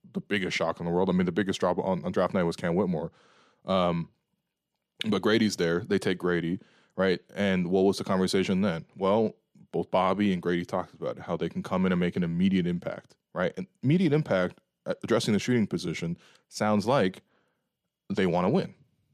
the biggest shock in the world. I mean, the biggest drop on, on draft night was Ken Whitmore. Um, but Grady's there. They take Grady. Right, and what was the conversation then? Well, both Bobby and Grady talked about how they can come in and make an immediate impact. Right, And immediate impact addressing the shooting position sounds like they want to win,